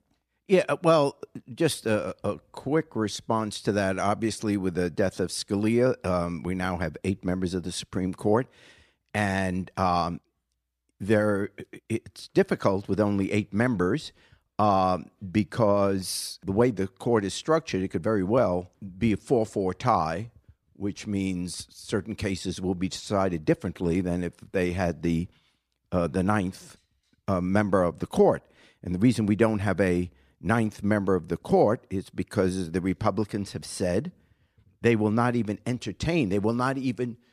yeah well just a, a quick response to that obviously with the death of scalia um, we now have eight members of the supreme court and um, there it's difficult with only eight members uh, because the way the court is structured it could very well be a four-four tie which means certain cases will be decided differently than if they had the uh, the ninth uh, member of the court. And the reason we don't have a ninth member of the court is because the Republicans have said they will not even entertain, they will not even